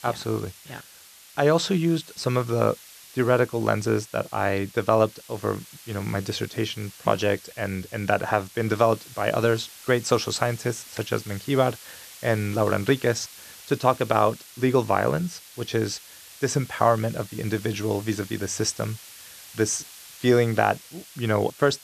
Absolutely. Yeah. yeah. I also used some of the Theoretical lenses that I developed over, you know, my dissertation project, and and that have been developed by others, great social scientists such as Menkivar and Laura Enriquez, to talk about legal violence, which is disempowerment of the individual vis a vis the system. This feeling that, you know, first